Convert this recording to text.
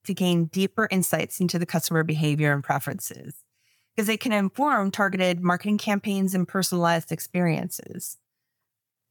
to gain deeper insights into the customer behavior and preferences because they can inform targeted marketing campaigns and personalized experiences